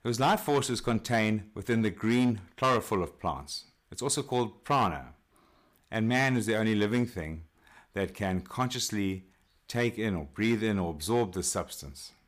Those life force is contained within the green chlorophyll of plants. It's also called prana. And man is the only living thing that can consciously take in or breathe in or absorb this substance.